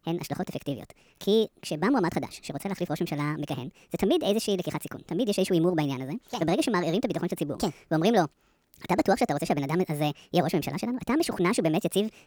הן השלכות אפקטיביות. כי כשבא מועמד חדש שרוצה להחליף ראש ממשלה מכהן, זה תמיד איזושהי לקיחת סיכון. תמיד יש איזשהו הימור בעניין הזה. כן. וברגע שמערערים את הביטחון של הציבור, כן. ואומרים לו, אתה בטוח שאתה רוצה שהבן אדם הזה יהיה ראש הממשלה שלנו? אתה משוכנע שהוא באמת יציב